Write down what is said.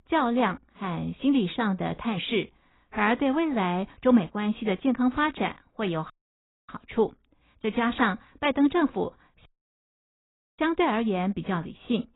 较量和心理上的探视，反而对未来中美关系的健康发展会有好处。再加上拜登政府相对而言比较理性